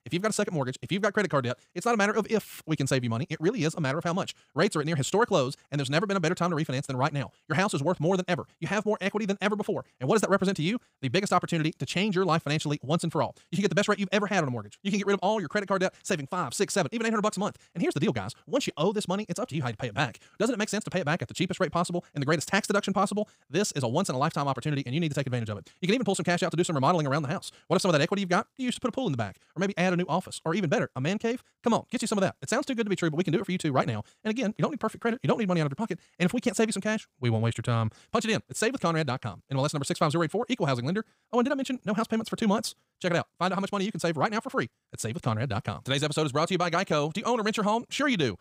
if you've got a second mortgage, if you've got credit card debt, it's not a matter of if we can save you money. It really is a matter of how much. Rates are at near historic lows, and there's never been a better time to refinance than right now. Your house is worth more than ever. You have more equity than ever before. And what does that represent to you? the biggest opportunity to change your life financially once and for all you can get the best rate you've ever had on a mortgage you can get rid of all your credit card debt saving five six seven even eight hundred bucks a month and here's the deal guys once you owe this money it's up to you how you to pay it back doesn't it make sense to pay it back at the cheapest rate possible and the greatest tax deduction possible this is a once in a lifetime opportunity and you need to take advantage of it you can even pull some cash out to do some remodeling around the house what if some of that equity you've got you used to put a pool in the back or maybe add a new office or even better, a man cave. Come on, get you some of that. It sounds too good to be true, but we can do it for you too right now. And again, you don't need perfect credit, you don't need money out of your pocket, and if we can't save you some cash, we won't waste your time. Punch it in at savewithconrad.com and wellness number 65084 equal housing lender. Oh, and did I mention no house payments for 2 months? Check it out. Find out how much money you can save right now for free at savewithconrad.com. Today's episode is brought to you by Geico. Do you own or rent your home? Sure you do.